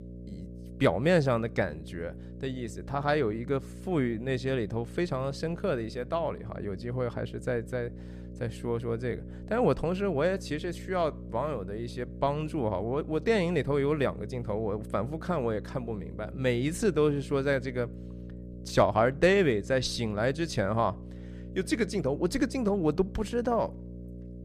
一。表面上的感觉的意思，它还有一个赋予那些里头非常深刻的一些道理哈。有机会还是再再再说说这个。但是我同时我也其实需要网友的一些帮助哈。我我电影里头有两个镜头，我反复看我也看不明白。每一次都是说在这个小孩 David 在醒来之前哈，有这个镜头，我这个镜头我都不知道